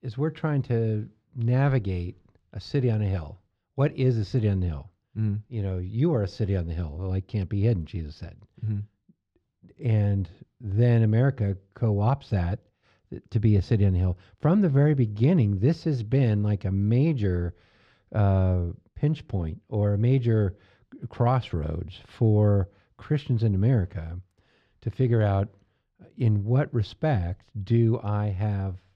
as we're trying to navigate a city on a hill. What is a city on the hill? Mm. You know, you are a city on the hill, like can't be hidden. Jesus said, mm-hmm. and then America co-opts that to be a city on the hill. From the very beginning, this has been like a major uh, pinch point or a major crossroads for Christians in America to figure out: in what respect do I have,